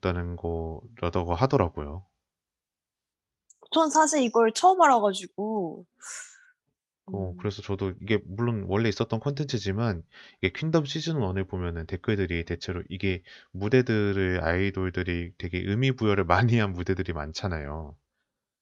거라고 하더라고요. 전 사실 이걸 처음 알아가지고. 어, 그래서 저도 이게 물론 원래 있었던 콘텐츠지만, 이게 퀸덤 시즌 1을 보면은 댓글들이 대체로 이게 무대들을 아이돌들이 되게 의미 부여를 많이 한 무대들이 많잖아요.